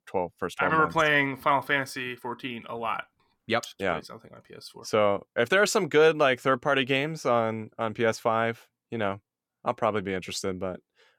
12 time I remember months. playing Final Fantasy fourteen a lot yep yeah something on like ps4 so if there are some good like third-party games on on ps5 you know i'll probably be interested but